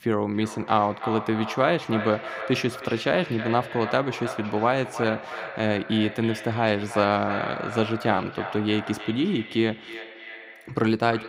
of Missing Out, Коли ти відчуваєш, ніби ти щось втрачаєш, ніби навколо тебе щось відбувається, і ти не встигаєш за, за життям. Тобто є якісь події, які. Пролітають